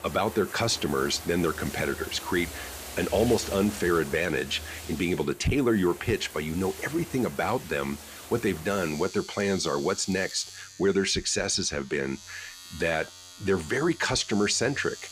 about their customers than their competitors create an almost unfair advantage in being able to tailor your pitch by you know everything about them what they've done what their plans are what's next where their successes have been that they're very customer centric